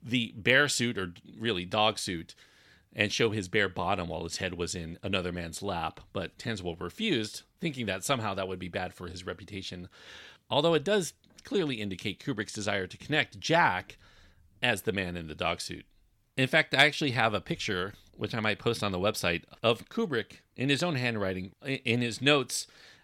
the bear suit or really dog suit and show his bare bottom while his head was in another man's lap. But Tanswell refused, thinking that somehow that would be bad for his reputation. Although it does clearly indicate Kubrick's desire to connect Jack as the man in the dog suit. In fact, I actually have a picture which I might post on the website of Kubrick in his own handwriting in his notes.